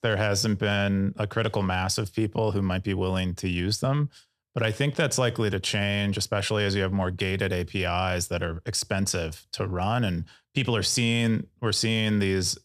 there hasn't been a critical mass of people who might be willing to use them. But I think that's likely to change, especially as you have more gated APIs that are expensive to run, and people are seeing we're seeing these